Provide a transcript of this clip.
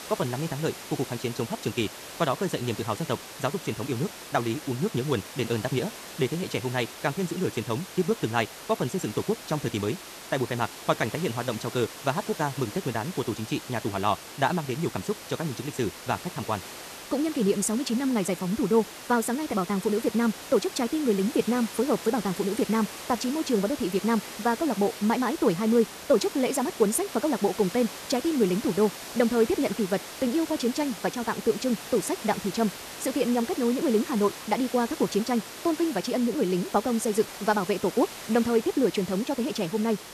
có phần làm nên thắng lợi của cuộc kháng chiến chống Pháp trường kỳ, qua đó khơi dậy niềm tự hào dân tộc, giáo dục truyền thống yêu nước, đạo lý uống nước nhớ nguồn, đền ơn đáp nghĩa, để thế hệ trẻ hôm nay càng thêm giữ lửa truyền thống, tiếp bước tương lai, có phần xây dựng tổ quốc trong thời kỳ mới. Tại buổi khai mạc, hoạt cảnh tái hiện hoạt động trao cờ và hát quốc ca mừng Tết Nguyên đán của tù chính trị nhà tù hỏa lò đã mang đến nhiều cảm xúc cho các nhân chứng lịch sử và khách tham quan. Cũng nhân kỷ niệm 69 năm ngày giải phóng thủ đô, vào sáng nay tại Bảo tàng Phụ nữ Việt Nam, tổ chức Trái tim người lính Việt Nam phối hợp với Bảo tàng Phụ nữ Việt Nam, Tạp chí Môi trường và Đô thị Việt Nam và Câu lạc bộ Mãi mãi tuổi 20, tổ chức lễ ra mắt cuốn sách và Câu lạc bộ cùng tên Trái tim người lính thủ đô, đồng thời tiếp nhận kỷ vật, tình yêu qua chiến tranh và trao tặng tượng trưng tủ sách Đặng Thủy Trâm sự kiện nhằm kết nối những người lính hà nội đã đi qua các cuộc chiến tranh tôn vinh và tri ân những người lính có công xây dựng và bảo vệ tổ quốc đồng thời tiếp lửa truyền thống cho thế hệ trẻ hôm nay